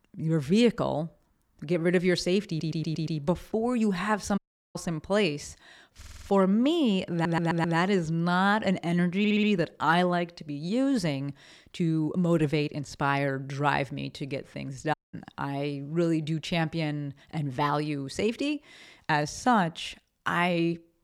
your vehicle, get rid of your safety before you have something else in place, for me that is not an energy that i like to be using to motivate, inspire, drive me to get things done. I really do champion and value safety as such, i